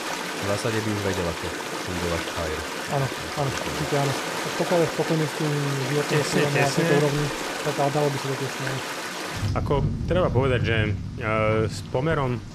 v zásade by už vedel, ako fungovať FIRE. Áno, v tomto áno, prípade. určite áno. A pokiaľ je spokojný s tým životným silom na tiesne. tejto úrovni, tak ale dalo by sa to tesne, áno. Ako treba povedať, že uh, s pomerom,